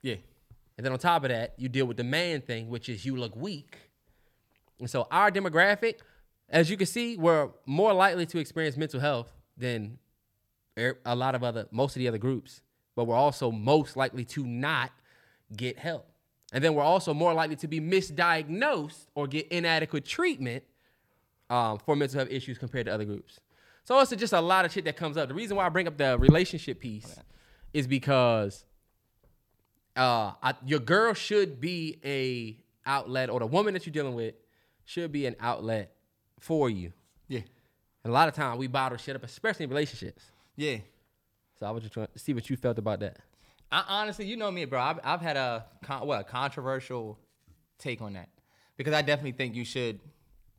Yeah. And then on top of that, you deal with the man thing, which is you look weak. And so our demographic, as you can see, we're more likely to experience mental health than a lot of other, most of the other groups. But we're also most likely to not. Get help, and then we're also more likely to be misdiagnosed or get inadequate treatment um, for mental health issues compared to other groups. So it's just a lot of shit that comes up. The reason why I bring up the relationship piece is because uh, I, your girl should be a outlet, or the woman that you're dealing with should be an outlet for you. Yeah. And a lot of times we bottle shit up, especially in relationships. Yeah. So I was just trying to see what you felt about that. I honestly, you know me, bro. I've, I've had a what a controversial take on that because I definitely think you should.